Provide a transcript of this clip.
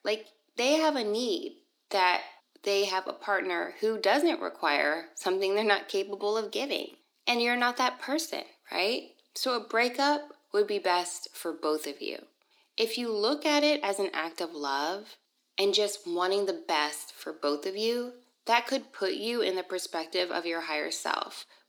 Like they have a need that they have a partner who doesn't require something they're not capable of giving, and you're not that person. Right? So a breakup would be best for both of you. If you look at it as an act of love and just wanting the best for both of you, that could put you in the perspective of your higher self,